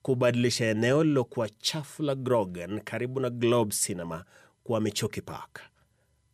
kubadilisha eneo lilokuwa chafu grogan karibu na globe cinema kwa Michoki park